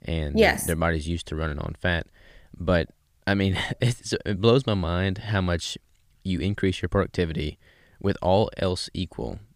and yes. their body's used to running on fat but i mean it's, it blows my mind how much you increase your productivity with all else equal